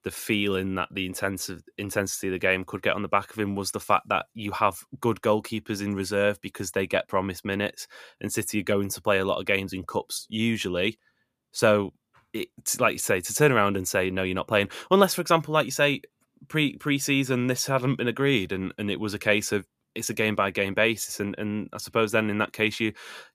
the feeling that the intensive intensity of the game could get on the back of him was the fact that you have good goalkeepers in reserve because they get promised minutes and City are going to play a lot of games in Cups usually. So it's like you say, to turn around and say no you're not playing. Unless, for example, like you say, pre pre season this hadn't been agreed and, and it was a case of it's a game by game basis, and and I suppose then in that case you